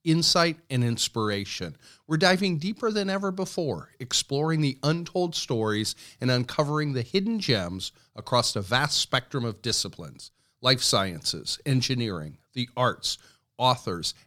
insight, and inspiration. We're diving deeper than ever before, exploring the untold stories and uncovering the hidden gems across a vast spectrum of disciplines, life sciences, engineering, the arts, authors,